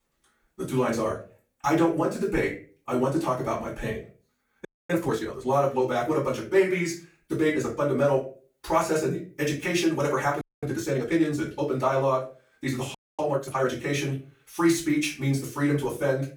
The two lines are I don't want to debate. I want to talk about my pain. And of course, you know, there was a lot of blowback. What a bunch of babies. Debate is a fundamental process in the education. Whatever happened to dissenting opinions and open dialogue? These are the hallmarks of higher education. Free speech means the freedom to offend.